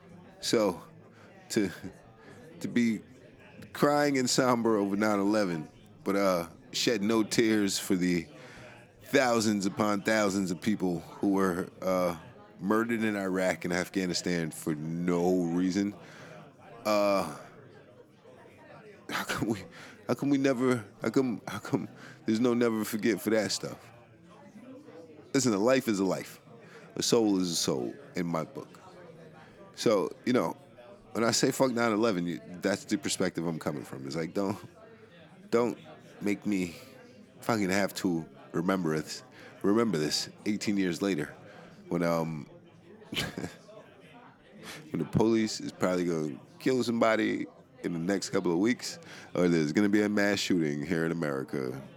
So to to be crying and somber over nine eleven, but uh shed no tears for the thousands upon thousands of people who were uh, murdered in Iraq and Afghanistan for no reason, uh how come we how can we never how come how come there's no never forget for that stuff? Listen, a life is a life. A soul is a soul in my book. So, you know, when I say fuck nine eleven, 11 that's the perspective I'm coming from. It's like don't don't make me fucking have to remember this. remember this eighteen years later when um when the police is probably gonna kill somebody. In the next couple of weeks, or there's going to be a mass shooting here in America